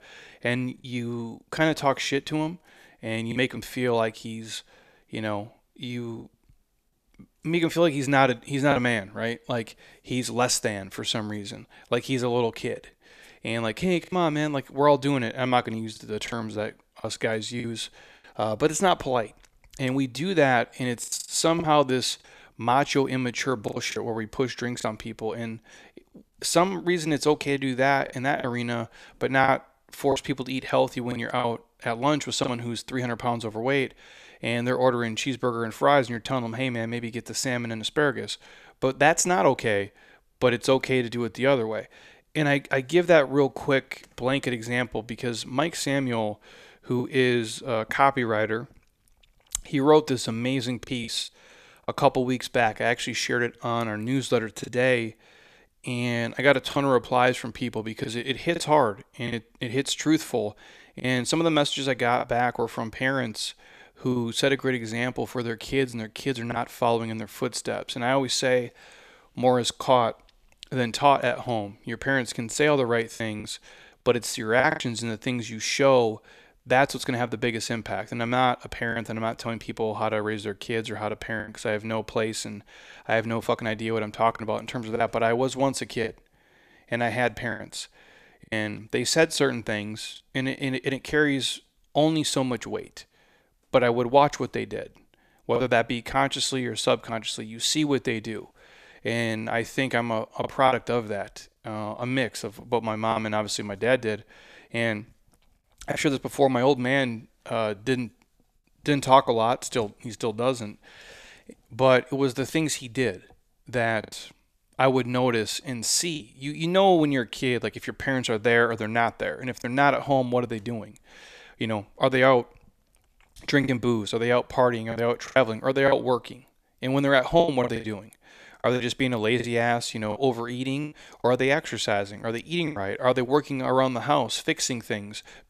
and you kind of talk shit to him and you make him feel like he's you know you make him feel like he's not a he's not a man right like he's less than for some reason like he's a little kid and like hey come on man like we're all doing it i'm not going to use the terms that us guys use uh, but it's not polite and we do that, and it's somehow this macho, immature bullshit where we push drinks on people. And some reason it's okay to do that in that arena, but not force people to eat healthy when you're out at lunch with someone who's 300 pounds overweight and they're ordering cheeseburger and fries and you're telling them, hey, man, maybe get the salmon and asparagus. But that's not okay, but it's okay to do it the other way. And I, I give that real quick blanket example because Mike Samuel, who is a copywriter, he wrote this amazing piece a couple weeks back. I actually shared it on our newsletter today, and I got a ton of replies from people because it, it hits hard and it, it hits truthful. And some of the messages I got back were from parents who set a great example for their kids, and their kids are not following in their footsteps. And I always say, more is caught than taught at home. Your parents can say all the right things, but it's your actions and the things you show. That's what's going to have the biggest impact, and I'm not a parent, and I'm not telling people how to raise their kids or how to parent, because I have no place and I have no fucking idea what I'm talking about in terms of that. But I was once a kid, and I had parents, and they said certain things, and it it, it carries only so much weight. But I would watch what they did, whether that be consciously or subconsciously. You see what they do, and I think I'm a a product of that, uh, a mix of what my mom and obviously my dad did, and. I've shared this before. My old man uh, didn't didn't talk a lot. Still, he still doesn't. But it was the things he did that I would notice and see. You you know, when you're a kid, like if your parents are there or they're not there, and if they're not at home, what are they doing? You know, are they out drinking booze? Are they out partying? Are they out traveling? Are they out working? And when they're at home, what are they doing? Are they just being a lazy ass, you know, overeating? Or are they exercising? Are they eating right? Are they working around the house, fixing things,